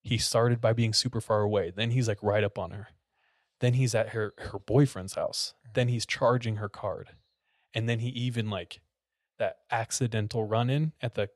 He started by being super far away, then he's like right up on her. Then he's at her her boyfriend's house. Then he's charging her card. And then he even like that accidental run in at the,